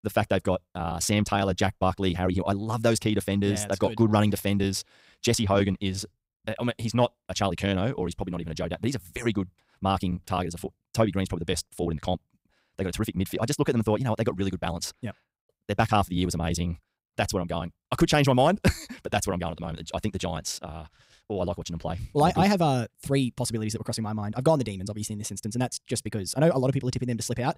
the fact they've got uh sam taylor jack buckley harry hill i love those key defenders yeah, they've got good. good running defenders jesse hogan is uh, I mean, he's not a charlie kerno or he's probably not even a joe Datt, but he's a very good marking target as a foot toby green's probably the best forward in the comp they got a terrific midfield i just look at them and thought you know what they got really good balance yeah their back half of the year was amazing that's where i'm going i could change my mind But that's where I'm going at the moment. I think the Giants. Uh, oh, I like watching them play. Well, they're I good. I have uh, three possibilities that were crossing my mind. I've gone the Demons obviously in this instance, and that's just because I know a lot of people are tipping them to slip out.